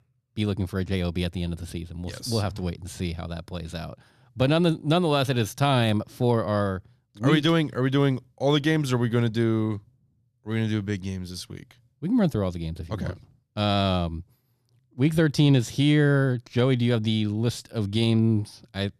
be looking for a job at the end of the season we'll, yes. we'll have to wait and see how that plays out but none, nonetheless it is time for our week. Are we doing are we doing all the games or are we going to do are we going to do big games this week We can run through all the games if you okay. want Um week 13 is here Joey do you have the list of games I